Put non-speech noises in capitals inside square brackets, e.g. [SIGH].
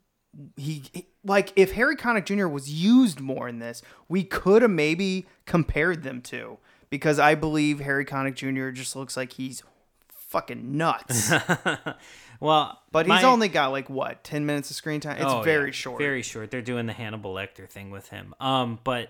he, he like if Harry Connick Jr. was used more in this, we could have maybe compared them to because I believe Harry Connick Jr. just looks like he's fucking nuts. [LAUGHS] Well, but he's only got like what ten minutes of screen time. It's oh, very yeah. short. Very short. They're doing the Hannibal Lecter thing with him. Um, but